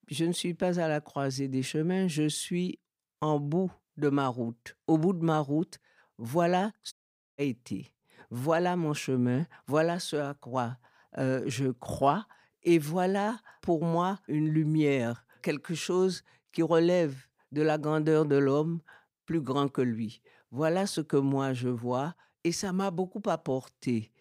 je ne suis pas à la croisée des chemins, je suis en bout de ma route. Au bout de ma route, voilà a été. Voilà mon chemin, voilà ce à quoi euh, je crois et voilà pour moi une lumière, quelque chose qui relève de la grandeur de l'homme plus grand que lui. Voilà ce que moi je vois et ça m'a beaucoup apporté,